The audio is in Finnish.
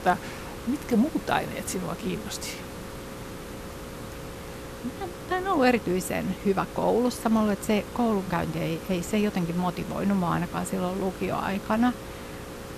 mitkä muut aineet sinua kiinnosti? mä, en ollut erityisen hyvä koulussa. Mä ollut, että se koulunkäynti ei, ei se ei jotenkin motivoinut mua ainakaan silloin lukioaikana.